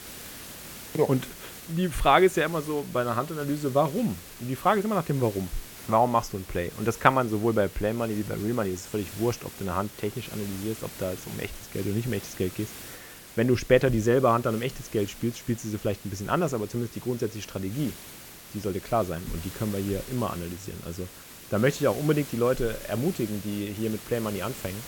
Und die Frage ist ja immer so bei einer Handanalyse, warum? Die Frage ist immer nach dem Warum? Warum machst du ein Play? Und das kann man sowohl bei Play Money wie bei Real Money. Es ist völlig wurscht, ob du eine Hand technisch analysierst, ob da um echtes Geld oder nicht um echtes Geld geht. Wenn du später dieselbe Hand dann um echtes Geld spielst, spielst du sie vielleicht ein bisschen anders, aber zumindest die grundsätzliche Strategie, die sollte klar sein und die können wir hier immer analysieren. Also da möchte ich auch unbedingt die Leute ermutigen, die hier mit Play Money anfangen,